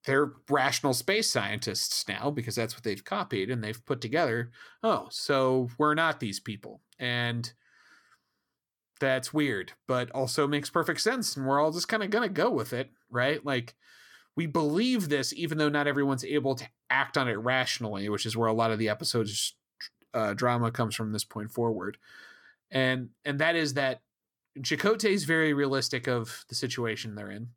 they're rational space scientists now because that's what they've copied and they've put together oh so we're not these people and that's weird but also makes perfect sense and we're all just kind of gonna go with it right like we believe this even though not everyone's able to act on it rationally which is where a lot of the episodes just uh, drama comes from this point forward, and and that is that is very realistic of the situation they're in.